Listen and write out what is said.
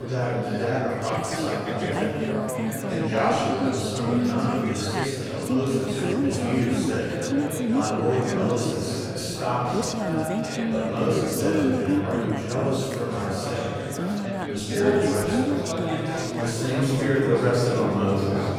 。しかし、太平洋戦争の降伏文書調印を前にした1945年8月28日ロシアの前身にあたるソ連の軍隊が上陸そのままソ連占領地となりました